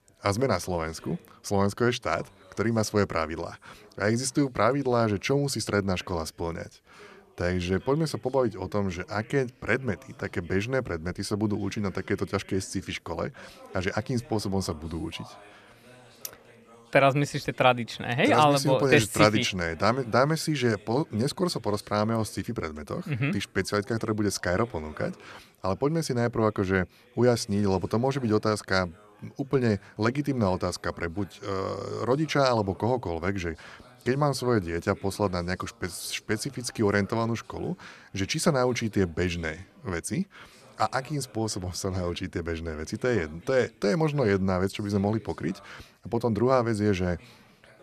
a sme na Slovensku, Slovensko je štát ktorý má svoje pravidlá. A existujú pravidlá, že čo musí stredná škola splňať. Takže poďme sa pobaviť o tom, že aké predmety, také bežné predmety sa budú učiť na takéto ťažkej sci-fi škole a že akým spôsobom sa budú učiť. Teraz myslíš tie tradičné, hej? Teraz myslím, Alebo pobiedne, sci-fi? že tradičné. Dáme, dáme si, že po, neskôr sa so porozprávame o sci-fi predmetoch, mm-hmm. tých špecializkách, ktoré bude Skyro ponúkať. Ale poďme si najprv akože ujasniť, lebo to môže byť otázka úplne legitimná otázka pre buď e, rodiča alebo kohokoľvek, že keď mám svoje dieťa poslať na nejakú špe- špecificky orientovanú školu, že či sa naučí tie bežné veci a akým spôsobom sa naučí tie bežné veci, to je, jedno. To je, to je možno jedna vec, čo by sme mohli pokryť. A potom druhá vec je, že...